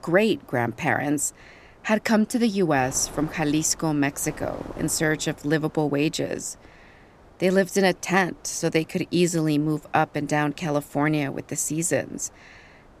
great grandparents, had come to the U.S. from Jalisco, Mexico, in search of livable wages. They lived in a tent so they could easily move up and down California with the seasons,